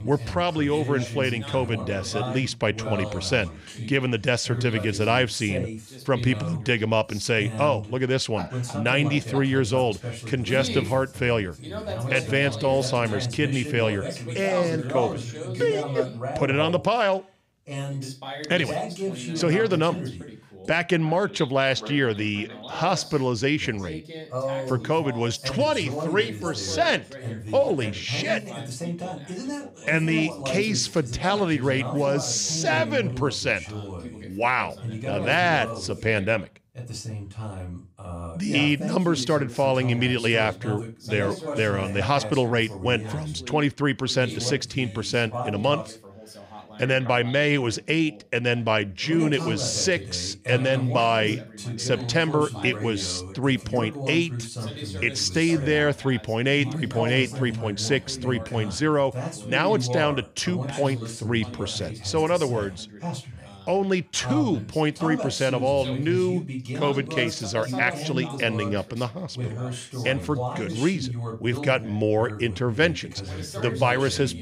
We're probably overinflating COVID deaths at least by 20%, given the death certificates that I've seen from people who dig them up and say, oh, look at this one 93 years old, congestive heart failure, advanced Alzheimer's, kidney failure, and COVID. Bing, put it on the pile. Anyway, so here are the numbers. Back in March of last year, the hospitalization rate for COVID was 23%. Holy shit. And the case fatality rate was 7%. Wow. Now that's a pandemic. The numbers started falling immediately after they're on. The hospital rate went from 23% to 16% in a month. And then by May, it was eight. And then by June, it was six. And then by September, it was 3.8. It stayed there 3.8, 3.8, 3.6, 3.0. Now it's down to 2.3%. So, in other words, only 2.3% of all new COVID cases are actually ending up in the hospital, and for good reason we've got more interventions the virus has